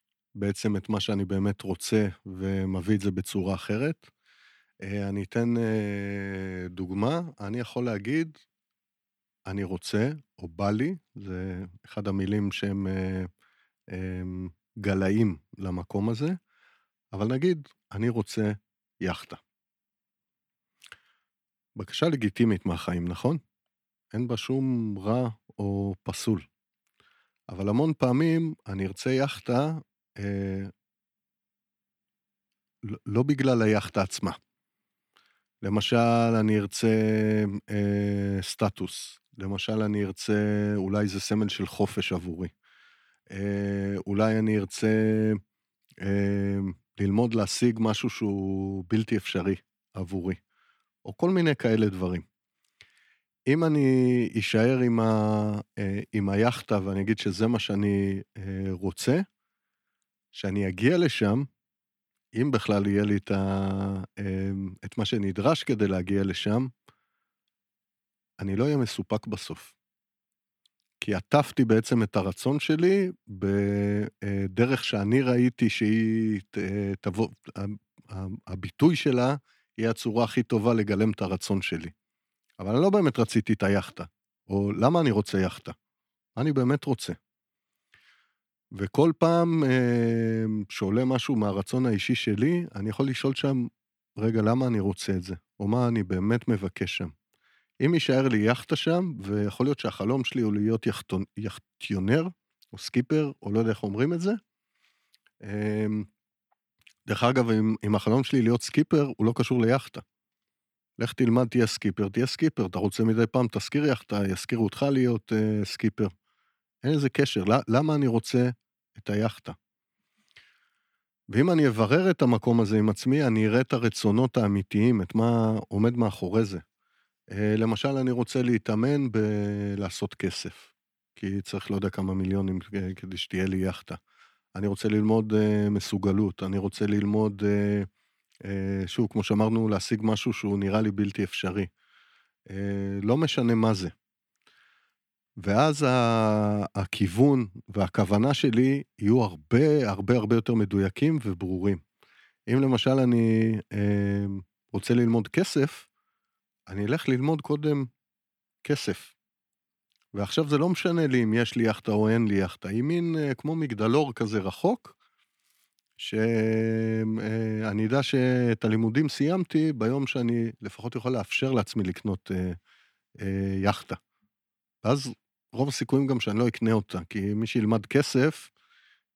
בעצם את מה שאני באמת רוצה, ומביא את זה בצורה אחרת. Uh, אני אתן uh, דוגמה. אני יכול להגיד, אני רוצה, או בא לי, זה אחד המילים שהם äh, äh, גלאים למקום הזה, אבל נגיד, אני רוצה יאכטה. בקשה לגיטימית מהחיים, נכון? אין בה שום רע או פסול. אבל המון פעמים אני ארצה יאכטה אה, לא בגלל היאכטה עצמה. למשל, אני ארצה אה, סטטוס. למשל, אני ארצה, אולי זה סמל של חופש עבורי. אה, אולי אני ארצה אה, ללמוד להשיג משהו שהוא בלתי אפשרי עבורי, או כל מיני כאלה דברים. אם אני אשאר עם, אה, עם היכטה ואני אגיד שזה מה שאני רוצה, שאני אגיע לשם, אם בכלל יהיה לי את, ה, אה, את מה שנדרש כדי להגיע לשם, אני לא אהיה מסופק בסוף, כי עטפתי בעצם את הרצון שלי בדרך שאני ראיתי שהיא תבוא, הביטוי שלה היא הצורה הכי טובה לגלם את הרצון שלי. אבל אני לא באמת רציתי את היכטה, או למה אני רוצה יחטה, אני באמת רוצה. וכל פעם שעולה משהו מהרצון האישי שלי, אני יכול לשאול שם, רגע, למה אני רוצה את זה, או מה אני באמת מבקש שם. אם יישאר לי יאכטה שם, ויכול להיות שהחלום שלי הוא להיות יאכטיונר או סקיפר, או לא יודע איך אומרים את זה. דרך אגב, אם, אם החלום שלי להיות סקיפר, הוא לא קשור ליאכטה. לך תלמד, תהיה סקיפר, תהיה סקיפר. אתה רוצה מדי פעם, תזכיר יאכטה, יזכירו אותך להיות uh, סקיפר. אין לזה קשר. למה אני רוצה את היאכטה? ואם אני אברר את המקום הזה עם עצמי, אני אראה את הרצונות האמיתיים, את מה עומד מאחורי זה. למשל, אני רוצה להתאמן בלעשות כסף, כי צריך לא יודע כמה מיליונים כדי שתהיה לי יכטה. אני רוצה ללמוד uh, מסוגלות, אני רוצה ללמוד, uh, uh, שוב, כמו שאמרנו, להשיג משהו שהוא נראה לי בלתי אפשרי. Uh, לא משנה מה זה. ואז ה- הכיוון והכוונה שלי יהיו הרבה הרבה הרבה יותר מדויקים וברורים. אם למשל אני uh, רוצה ללמוד כסף, אני אלך ללמוד קודם כסף. ועכשיו זה לא משנה לי אם יש לי יכטה או אין לי יכטה. היא מין כמו מגדלור כזה רחוק, שאני אדע שאת הלימודים סיימתי ביום שאני לפחות יכול לאפשר לעצמי לקנות יכטה. ואז רוב הסיכויים גם שאני לא אקנה אותה. כי מי שילמד כסף,